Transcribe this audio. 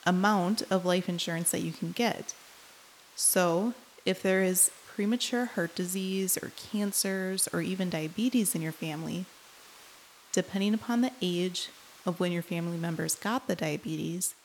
amount of life insurance that you can get. So if there is Premature heart disease or cancers or even diabetes in your family, depending upon the age of when your family members got the diabetes,